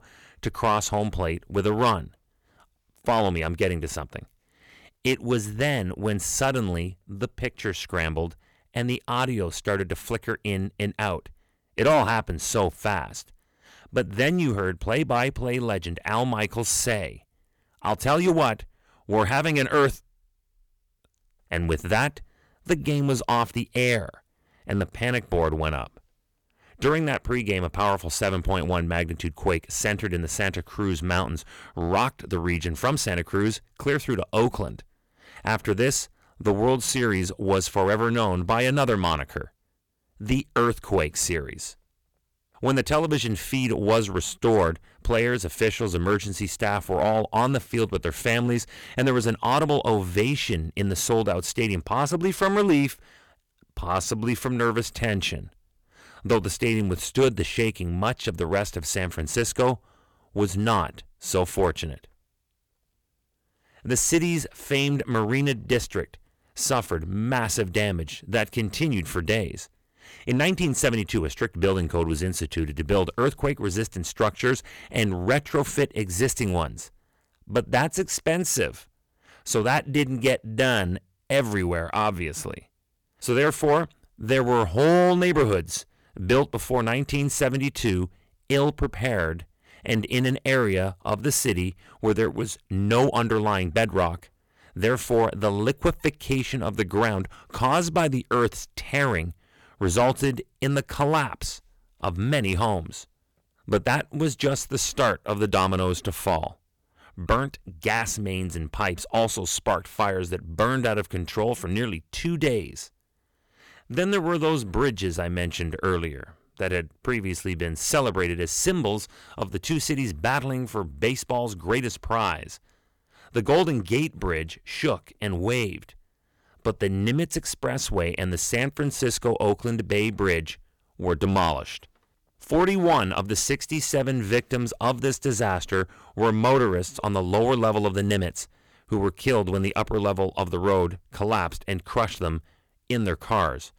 to cross home plate with a run. Follow me, I'm getting to something. It was then when suddenly the picture scrambled and the audio started to flicker in and out. It all happened so fast but then you heard play by play legend al michaels say i'll tell you what we're having an earth. and with that the game was off the air and the panic board went up during that pregame a powerful seven point one magnitude quake centered in the santa cruz mountains rocked the region from santa cruz clear through to oakland after this the world series was forever known by another moniker the earthquake series when the television feed was restored players officials emergency staff were all on the field with their families and there was an audible ovation in the sold out stadium possibly from relief possibly from nervous tension. though the stadium withstood the shaking much of the rest of san francisco was not so fortunate the city's famed marina district suffered massive damage that continued for days. In 1972, a strict building code was instituted to build earthquake resistant structures and retrofit existing ones. But that's expensive. So that didn't get done everywhere, obviously. So, therefore, there were whole neighborhoods built before 1972, ill prepared and in an area of the city where there was no underlying bedrock. Therefore, the liquefaction of the ground caused by the earth's tearing. Resulted in the collapse of many homes. But that was just the start of the dominoes to fall. Burnt gas mains and pipes also sparked fires that burned out of control for nearly two days. Then there were those bridges I mentioned earlier that had previously been celebrated as symbols of the two cities battling for baseball's greatest prize. The Golden Gate Bridge shook and waved. But the Nimitz Expressway and the San Francisco Oakland Bay Bridge were demolished. 41 of the 67 victims of this disaster were motorists on the lower level of the Nimitz who were killed when the upper level of the road collapsed and crushed them in their cars.